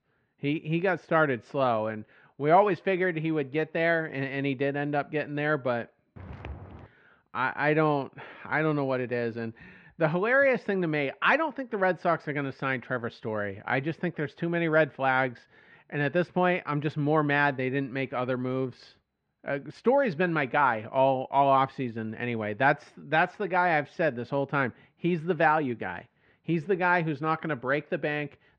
He he got started slow, and we always figured he would get there, and, and he did end up getting there. But I I don't I don't know what it is. And the hilarious thing to me, I don't think the Red Sox are going to sign Trevor Story. I just think there's too many red flags. And at this point, I'm just more mad they didn't make other moves. Uh, Story's been my guy all, all offseason, anyway. That's, that's the guy I've said this whole time. He's the value guy. He's the guy who's not going to break the bank,